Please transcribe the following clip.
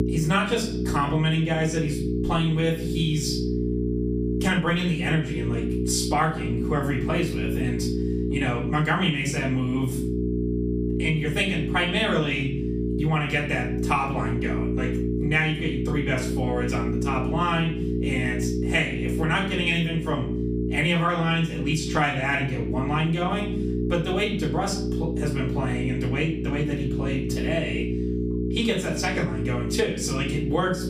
he's not just complimenting guys that he's playing with. He's kind of bringing the energy and like sparking whoever he plays with and you know Montgomery makes that move and you're thinking primarily you want to get that top line going like now you've got your three best forwards on the top line and hey if we're not getting anything from any of our lines at least try that and get one line going but the way DeBrusque pl- has been playing and the way the way that he played today he gets that second line going too so like it works